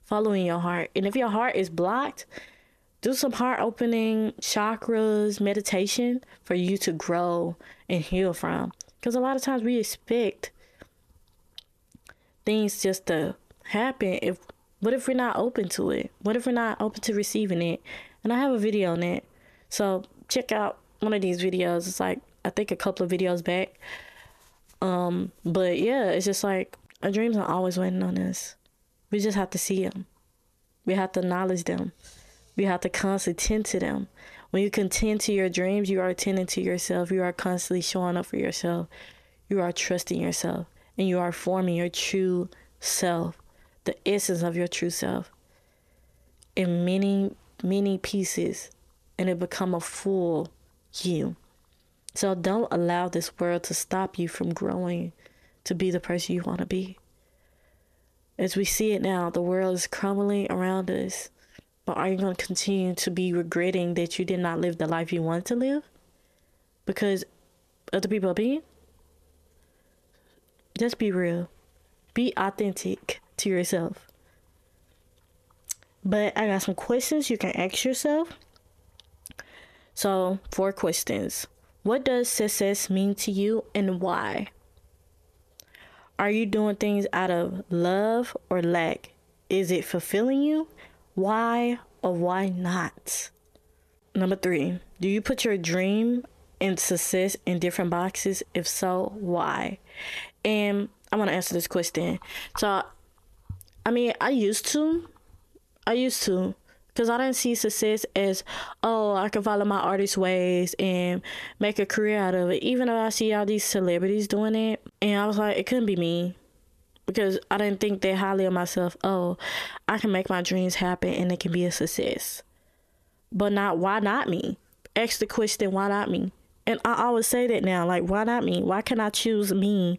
following your heart. And if your heart is blocked, do some heart opening chakras, meditation for you to grow and heal from cuz a lot of times we expect things just to happen if what if we're not open to it? What if we're not open to receiving it? And I have a video on that, so check out one of these videos. It's like I think a couple of videos back. Um, but yeah, it's just like our dreams are always waiting on us. We just have to see them. We have to acknowledge them. We have to constantly tend to them. When you contend to your dreams, you are attending to yourself, you are constantly showing up for yourself. You are trusting yourself and you are forming your true self the essence of your true self in many many pieces and it become a full you so don't allow this world to stop you from growing to be the person you want to be as we see it now the world is crumbling around us but are you going to continue to be regretting that you did not live the life you want to live because other people are being? just be real be authentic to yourself, but I got some questions you can ask yourself. So, four questions What does success mean to you, and why are you doing things out of love or lack? Is it fulfilling you? Why or why not? Number three, do you put your dream and success in different boxes? If so, why? And I want to answer this question so. I mean, I used to. I used to. Because I didn't see success as, oh, I can follow my artist ways and make a career out of it. Even though I see all these celebrities doing it. And I was like, it couldn't be me. Because I didn't think that highly of myself. Oh, I can make my dreams happen and it can be a success. But not, why not me? Ask the question, why not me? And I always say that now. Like, why not me? Why can I choose me